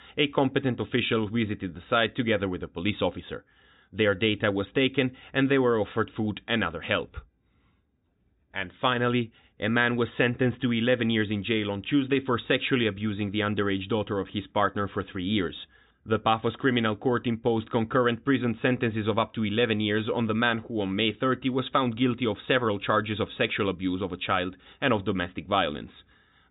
a competent official visited the site together with a police officer. Their data was taken and they were offered food and other help. And finally, a man was sentenced to 11 years in jail on Tuesday for sexually abusing the underage daughter of his partner for three years. The Paphos Criminal Court imposed concurrent prison sentences of up to 11 years on the man who, on May 30, was found guilty of several charges of sexual abuse of a child and of domestic violence.